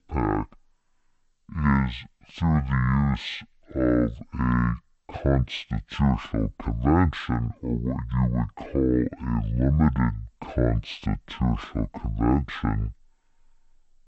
Is through the use of a constitutional convention, or what you would call a limited constitutional convention,